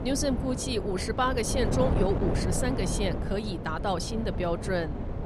Newsom 估计，五十八个县中有五十三个县可以达到新的标准